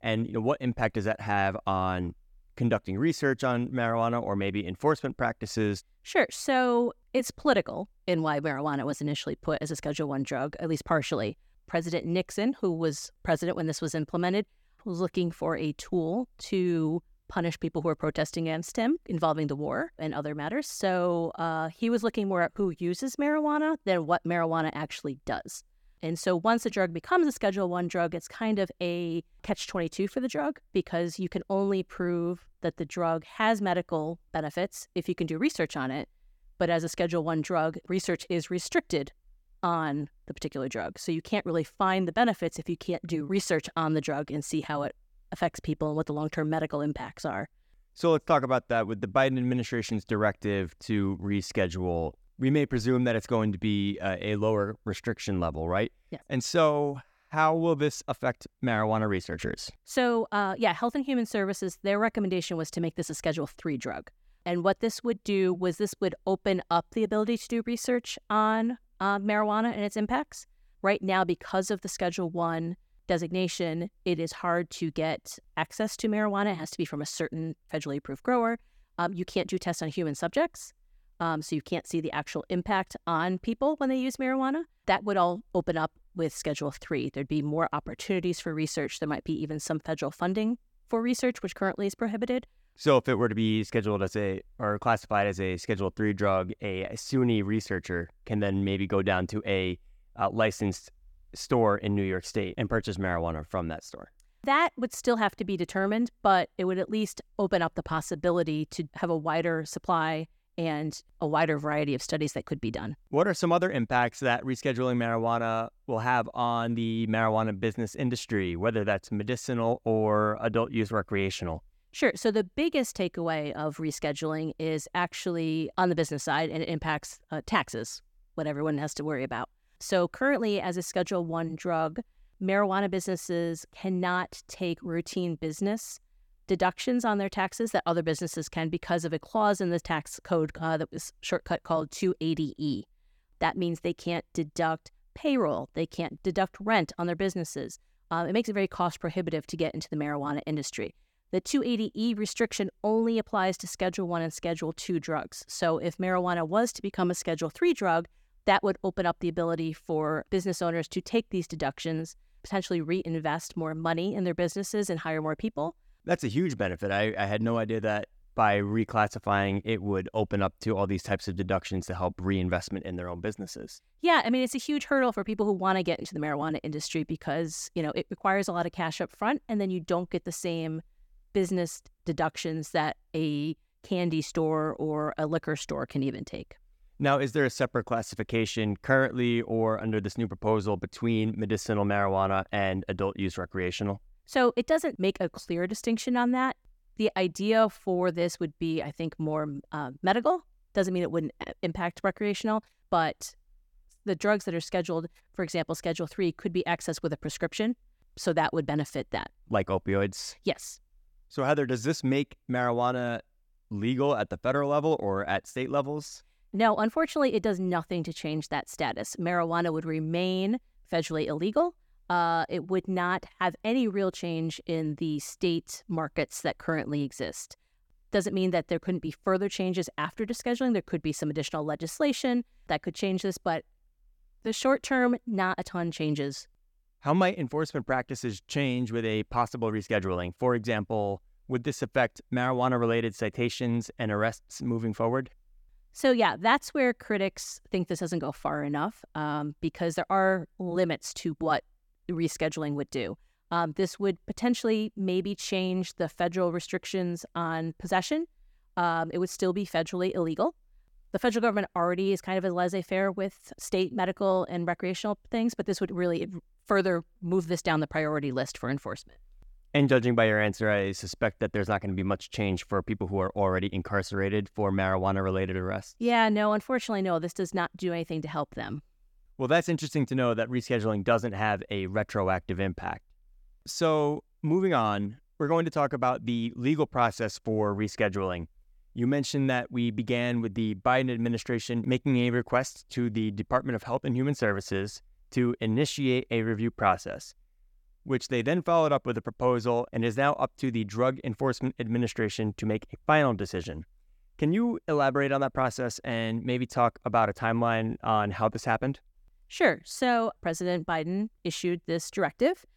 and you know, what impact does that have on conducting research on marijuana or maybe enforcement practices sure so it's political in why marijuana was initially put as a schedule one drug at least partially president nixon who was president when this was implemented was looking for a tool to punish people who were protesting against him involving the war and other matters so uh, he was looking more at who uses marijuana than what marijuana actually does and so once a drug becomes a schedule one drug it's kind of a catch-22 for the drug because you can only prove that the drug has medical benefits if you can do research on it but as a schedule one drug research is restricted on the particular drug so you can't really find the benefits if you can't do research on the drug and see how it affects people and what the long-term medical impacts are so let's talk about that with the biden administration's directive to reschedule we may presume that it's going to be uh, a lower restriction level right yeah. and so how will this affect marijuana researchers so uh, yeah health and human services their recommendation was to make this a schedule three drug and what this would do was this would open up the ability to do research on uh, marijuana and its impacts right now because of the schedule one designation it is hard to get access to marijuana it has to be from a certain federally approved grower um, you can't do tests on human subjects um, so you can't see the actual impact on people when they use marijuana that would all open up with schedule three there'd be more opportunities for research there might be even some federal funding for research which currently is prohibited so, if it were to be scheduled as a, or classified as a Schedule Three drug, a, a SUNY researcher can then maybe go down to a uh, licensed store in New York State and purchase marijuana from that store. That would still have to be determined, but it would at least open up the possibility to have a wider supply and a wider variety of studies that could be done. What are some other impacts that rescheduling marijuana will have on the marijuana business industry, whether that's medicinal or adult use recreational? sure so the biggest takeaway of rescheduling is actually on the business side and it impacts uh, taxes what everyone has to worry about so currently as a schedule one drug marijuana businesses cannot take routine business deductions on their taxes that other businesses can because of a clause in the tax code uh, that was shortcut called 280e that means they can't deduct payroll they can't deduct rent on their businesses uh, it makes it very cost prohibitive to get into the marijuana industry the two eighty E restriction only applies to Schedule One and Schedule Two drugs. So if marijuana was to become a Schedule Three drug, that would open up the ability for business owners to take these deductions, potentially reinvest more money in their businesses and hire more people. That's a huge benefit. I, I had no idea that by reclassifying it would open up to all these types of deductions to help reinvestment in their own businesses. Yeah. I mean it's a huge hurdle for people who want to get into the marijuana industry because, you know, it requires a lot of cash up front and then you don't get the same business deductions that a candy store or a liquor store can even take now is there a separate classification currently or under this new proposal between medicinal marijuana and adult use recreational so it doesn't make a clear distinction on that the idea for this would be I think more uh, medical doesn't mean it wouldn't impact recreational but the drugs that are scheduled for example schedule three could be accessed with a prescription so that would benefit that like opioids yes. So Heather, does this make marijuana legal at the federal level or at state levels? No, unfortunately, it does nothing to change that status. Marijuana would remain federally illegal. Uh, it would not have any real change in the state markets that currently exist. Doesn't mean that there couldn't be further changes after descheduling. The there could be some additional legislation that could change this, but the short term, not a ton changes. How might enforcement practices change with a possible rescheduling? For example, would this affect marijuana related citations and arrests moving forward? So, yeah, that's where critics think this doesn't go far enough um, because there are limits to what rescheduling would do. Um, this would potentially maybe change the federal restrictions on possession. Um, it would still be federally illegal. The federal government already is kind of a laissez faire with state medical and recreational things, but this would really. Further move this down the priority list for enforcement. And judging by your answer, I suspect that there's not going to be much change for people who are already incarcerated for marijuana related arrests. Yeah, no, unfortunately, no. This does not do anything to help them. Well, that's interesting to know that rescheduling doesn't have a retroactive impact. So, moving on, we're going to talk about the legal process for rescheduling. You mentioned that we began with the Biden administration making a request to the Department of Health and Human Services to initiate a review process, which they then followed up with a proposal and is now up to the Drug Enforcement Administration to make a final decision. Can you elaborate on that process and maybe talk about a timeline on how this happened? Sure. So President Biden issued this directive